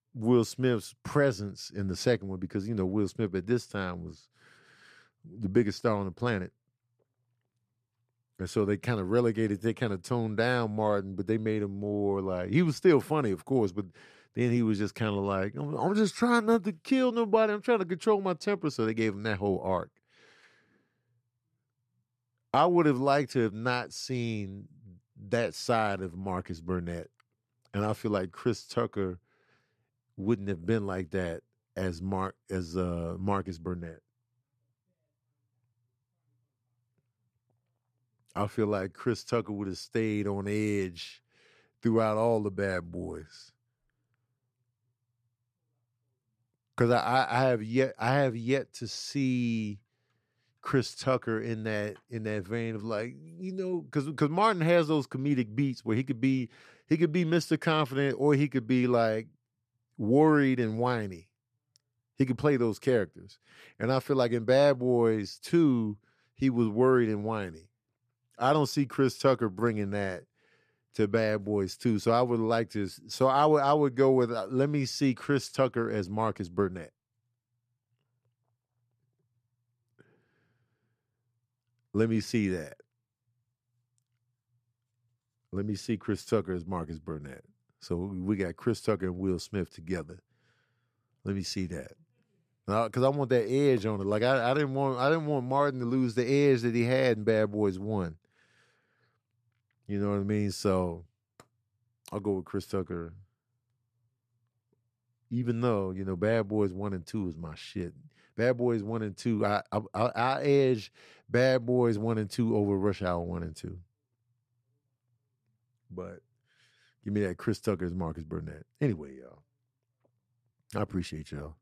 Will Smith's presence in the second one because you know, Will Smith at this time was the biggest star on the planet, and so they kind of relegated, they kind of toned down Martin, but they made him more like he was still funny, of course, but then he was just kind of like, I'm, I'm just trying not to kill nobody, I'm trying to control my temper. So they gave him that whole arc. I would have liked to have not seen that side of Marcus Burnett, and I feel like Chris Tucker wouldn't have been like that as mark as uh marcus burnett i feel like chris tucker would have stayed on edge throughout all the bad boys because i i have yet i have yet to see chris tucker in that in that vein of like you know because because martin has those comedic beats where he could be he could be mr confident or he could be like Worried and whiny, he could play those characters, and I feel like in Bad Boys Two, he was worried and whiny. I don't see Chris Tucker bringing that to Bad Boys Two, so I would like to. So I would, I would go with. Uh, let me see Chris Tucker as Marcus Burnett. Let me see that. Let me see Chris Tucker as Marcus Burnett. So we got Chris Tucker and Will Smith together. Let me see that, because I want that edge on it. Like I, I didn't want I didn't want Martin to lose the edge that he had in Bad Boys One. You know what I mean? So I'll go with Chris Tucker. Even though you know Bad Boys One and Two is my shit. Bad Boys One and Two, I I, I, I edge Bad Boys One and Two over Rush Hour One and Two. But. Give me that Chris Tucker is Marcus Burnett. Anyway, y'all. I appreciate y'all.